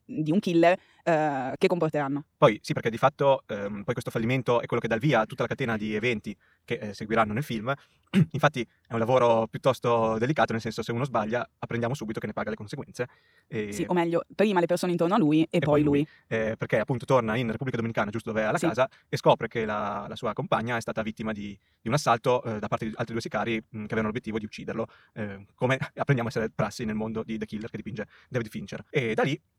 di un killer eh, che comporteranno. Poi sì, perché di fatto ehm, poi questo fallimento è quello che dà il via a tutta la catena di eventi che eh, seguiranno nel film. Infatti è un lavoro piuttosto delicato, nel senso se uno sbaglia, apprendiamo subito che ne paga le conseguenze. Sì, o meglio, prima le persone intorno a lui e, e poi, poi lui. lui eh, perché appunto torna in Repubblica Dominicana, giusto dove è alla sì. casa, e scopre che la, la sua compagna è stata vittima di, di un assalto eh, da parte di altri due sicari mh, che avevano l'obiettivo di ucciderlo, eh, come apprendiamo a essere prassi nel mondo di The Killer che dipinge David Fincher. E da lì